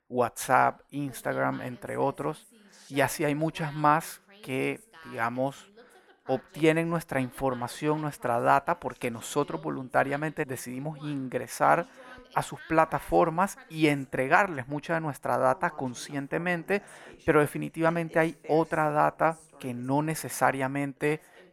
WhatsApp, Instagram, entre otros, y así hay muchas más que, digamos, obtienen nuestra información, nuestra data, porque nosotros voluntariamente decidimos ingresar a sus plataformas y entregarles mucha de nuestra data conscientemente, pero definitivamente hay otra data que no necesariamente